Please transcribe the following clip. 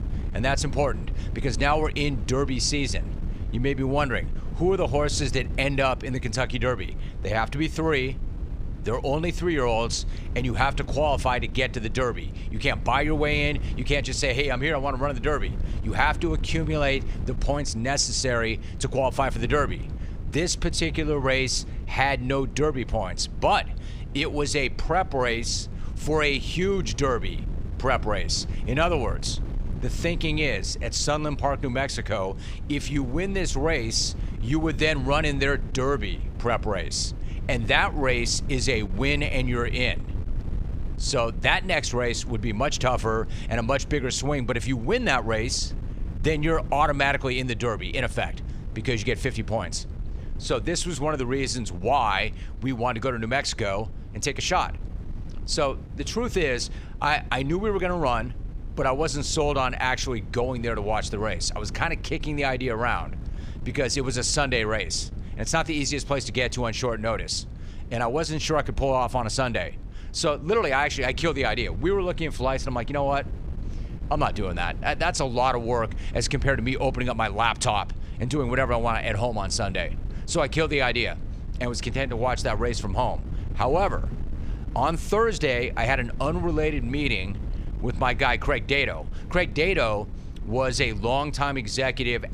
And that's important because now we're in derby season. You may be wondering: who are the horses that end up in the Kentucky Derby? They have to be three. They're only three year olds, and you have to qualify to get to the derby. You can't buy your way in. You can't just say, hey, I'm here. I want to run in the derby. You have to accumulate the points necessary to qualify for the derby. This particular race had no derby points, but it was a prep race for a huge derby prep race. In other words, the thinking is at Sunland Park, New Mexico, if you win this race, you would then run in their derby prep race. And that race is a win and you're in. So, that next race would be much tougher and a much bigger swing. But if you win that race, then you're automatically in the Derby, in effect, because you get 50 points. So, this was one of the reasons why we wanted to go to New Mexico and take a shot. So, the truth is, I, I knew we were going to run, but I wasn't sold on actually going there to watch the race. I was kind of kicking the idea around because it was a Sunday race. And it's not the easiest place to get to on short notice. And I wasn't sure I could pull off on a Sunday. So literally, I actually I killed the idea. We were looking at flights and I'm like, you know what? I'm not doing that. That's a lot of work as compared to me opening up my laptop and doing whatever I want at home on Sunday. So I killed the idea and was content to watch that race from home. However, on Thursday, I had an unrelated meeting with my guy, Craig Dato. Craig Dato, was a longtime executive